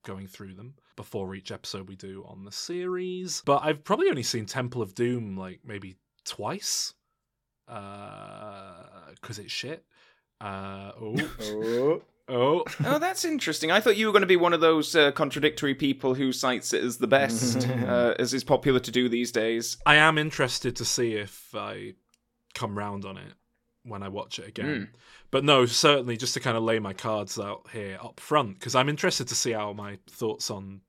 going through them before each episode we do on the series. But I've probably only seen Temple of Doom like maybe twice, because uh, it's shit. Uh, oh, oh, oh! Oh, that's interesting. I thought you were going to be one of those uh, contradictory people who cites it as the best, uh, as is popular to do these days. I am interested to see if I. Come round on it when I watch it again, mm. but no, certainly just to kind of lay my cards out here up front because I'm interested to see how my thoughts on